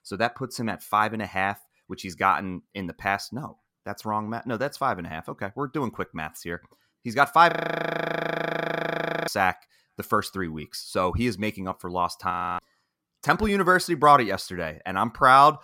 so that puts him at five and a half which he's gotten in the past no that's wrong Matt no that's five and a half okay we're doing quick maths here he's got five sack the first three weeks so he is making up for lost time Temple University brought it yesterday and I'm proud